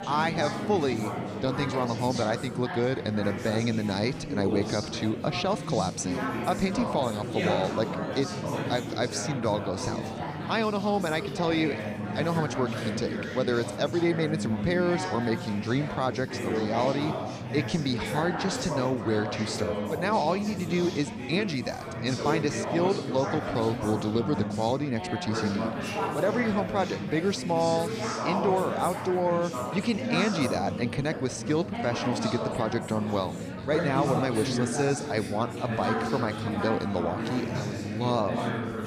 I have fully. Done things around the home that I think look good, and then a bang in the night, and I wake up to a shelf collapsing, a painting falling off the wall. Like it I've I've seen it all go south. I own a home and I can tell you I know how much work it can take. Whether it's everyday maintenance and repairs or making dream projects a reality, it can be hard just to know where to start. But now all you need to do is angie that and find a skilled local pro who will deliver the quality and expertise you need. Whatever your home project, big or small, Indoor or outdoor, you can Angie that and connect with skilled professionals to get the project done well. Right now, one of my wish lists is I want a bike for my condo in Milwaukee and I would love